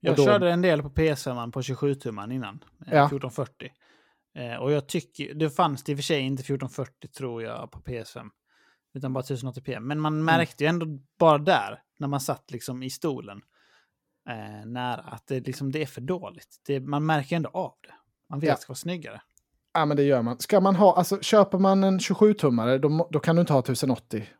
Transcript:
då... Jag körde en del på ps på 27 tumman innan, eh, 1440. Ja. Och jag tycker, det fanns det i och för sig inte 1440 tror jag på PS5. Utan bara 1080p. Men man märkte mm. ju ändå bara där, när man satt liksom i stolen. Eh, Nära, att det, liksom, det är för dåligt. Det, man märker ändå av det. Man vet ja. att det ska vara snyggare. Ja men det gör man. Ska man ha, alltså köper man en 27 tummare då, då kan du inte ha 1080.